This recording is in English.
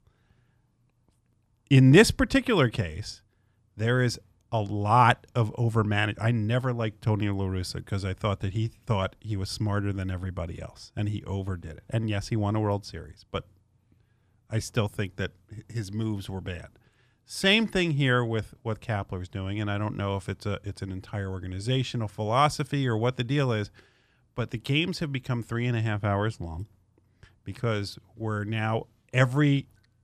In this particular case, there is a lot of overmanage. I never liked Tony La Russa because I thought that he thought he was smarter than everybody else, and he overdid it. And yes, he won a World Series, but I still think that his moves were bad. Same thing here with what Kapler doing, and I don't know if it's a it's an entire organizational philosophy or what the deal is, but the games have become three and a half hours long because we're now every.